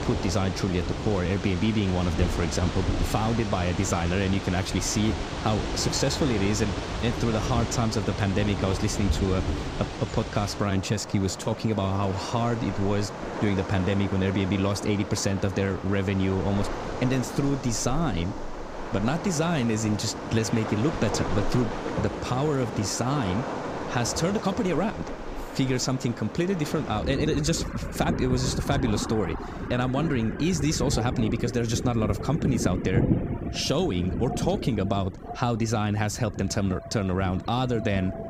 put design truly at the core. Airbnb being one of them, for example, founded by a designer, and you can actually see how successful it is. And, and through the hard times of the pandemic, I was listening to a, a, a podcast. Brian Chesky was talking about how hard it was. During the pandemic when Airbnb lost 80% of their revenue almost. And then through design, but not design is in just let's make it look better, but through the power of design has turned the company around, figured something completely different out. And it, it just fab, it was just a fabulous story. And I'm wondering, is this also happening? Because there's just not a lot of companies out there. Showing or talking about how design has helped them turn, turn around, other than